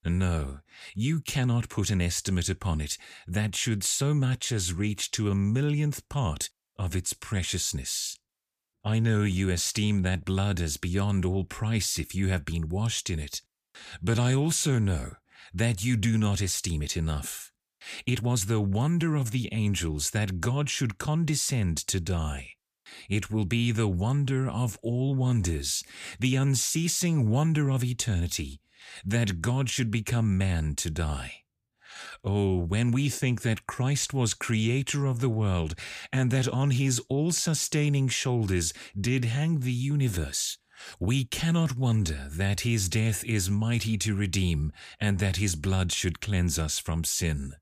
No, you cannot put an estimate upon it that should so much as reach to a millionth part of its preciousness. I know you esteem that blood as beyond all price if you have been washed in it, but I also know that you do not esteem it enough. It was the wonder of the angels that God should condescend to die. It will be the wonder of all wonders, the unceasing wonder of eternity, that God should become man to die. Oh, when we think that Christ was creator of the world and that on his all sustaining shoulders did hang the universe, we cannot wonder that his death is mighty to redeem and that his blood should cleanse us from sin.